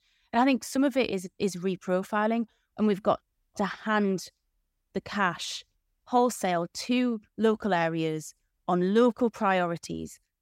and i think some of it is, is reprofiling and we've got to hand the cash wholesale to local areas on local priorities